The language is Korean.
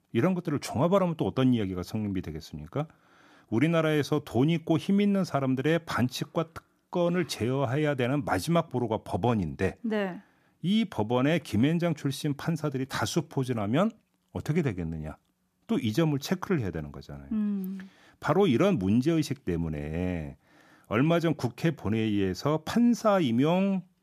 이런 것들을 종합하면 또 어떤 이야기가 성립이 되겠습니까? 우리나라에서 돈 있고 힘 있는 사람들의 반칙과 특권을 제어해야 되는 마지막 보루가 법원인데, 네. 이 법원에 김앤장 출신 판사들이 다수 포진하면 어떻게 되겠느냐? 이 점을 체크를 해야 되는 거잖아요 음. 바로 이런 문제의식 때문에 얼마 전 국회 본회의에서 판사 임용